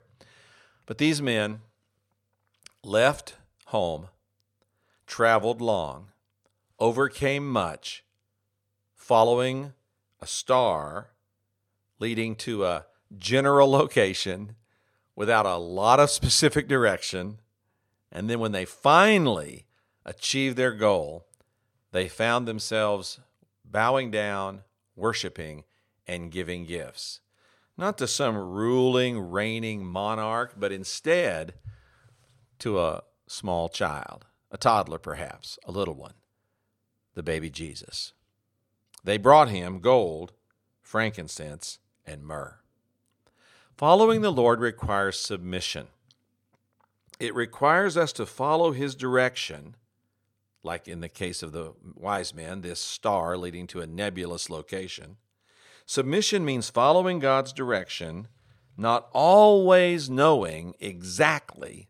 But these men left home, traveled long, overcame much, following a star leading to a general location without a lot of specific direction. And then when they finally achieved their goal, they found themselves bowing down, worshiping, and giving gifts. Not to some ruling, reigning monarch, but instead to a small child, a toddler perhaps, a little one, the baby Jesus. They brought him gold, frankincense, and myrrh. Following the Lord requires submission, it requires us to follow His direction. Like in the case of the wise men, this star leading to a nebulous location. Submission means following God's direction, not always knowing exactly